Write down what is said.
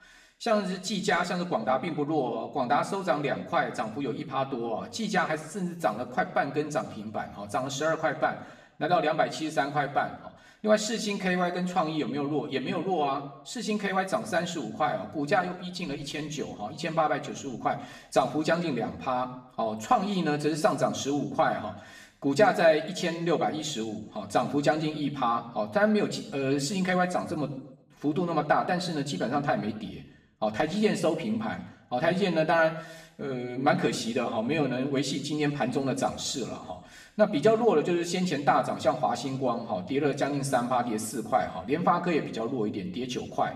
像是技嘉，像是广达并不弱，哦、广达收涨两块，涨幅有一趴多啊、哦。技嘉还甚至涨了快半根涨停板哈、哦，涨了十二块半，来到两百七十三块半哈、哦。另外，世新 KY 跟创意有没有弱？也没有弱啊。世新 KY 涨三十五块啊、哦，股价又逼近了一千九哈，一千八百九十五块，涨幅将近两趴。哦，创意呢则是上涨十五块哈，股价在一千六百一十五，好，涨幅将近一趴，好，当然没有基呃四星 K Y 涨这么幅度那么大，但是呢基本上它也没跌，好，台积电收平盘，好，台积电呢当然呃蛮可惜的哈，没有能维系今天盘中的涨势了哈，那比较弱的就是先前大涨像华星光哈跌了将近三趴，跌四块哈，联发科也比较弱一点，跌九块